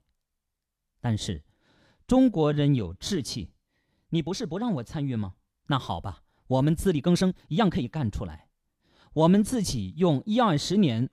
。但是，中国人有志气，你不是不让我参与吗？那好吧，我们自力更生，一样可以干出来，我们自己用一二十年